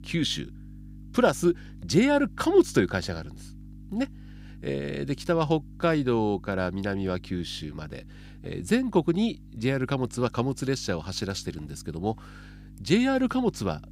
九州プラス JR 貨物という会社があるんです。ねで北は北海道から南は九州まで、えー、全国に JR 貨物は貨物列車を走らせてるんですけども JR 貨物は